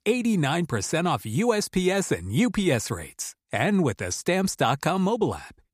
89% off USPS and UPS rates. And with the Stamps.com mobile app,